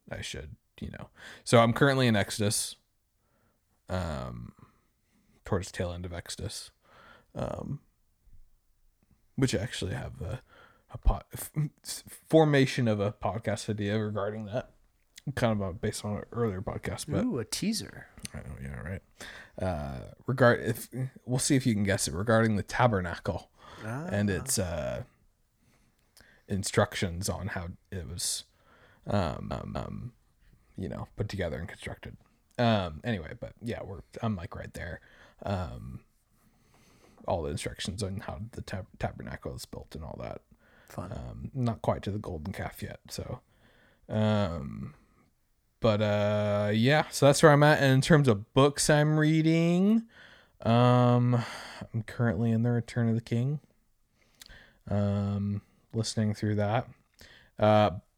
i should you know so i'm currently in exodus um, towards the tail end of exodus um, which i actually have a, a pod- f- formation of a podcast idea regarding that Kind of based on an earlier podcast, but Ooh, a teaser, I know, yeah, right. Uh, regard if we'll see if you can guess it regarding the tabernacle ah, and its ah. uh instructions on how it was, um, you know, put together and constructed. Um, anyway, but yeah, we're I'm like right there. Um, all the instructions on how the tab- tabernacle is built and all that, fun. Um, not quite to the golden calf yet, so um. But uh, yeah, so that's where I'm at. And in terms of books I'm reading, um, I'm currently in the Return of the King. Um, listening through that. Uh,